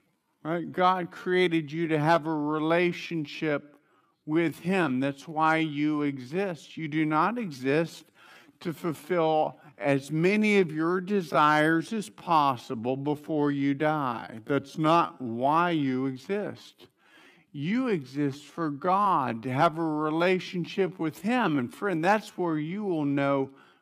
right? god created you to have a relationship with him. That's why you exist. You do not exist to fulfill as many of your desires as possible before you die. That's not why you exist. You exist for God to have a relationship with him. And friend, that's where you will know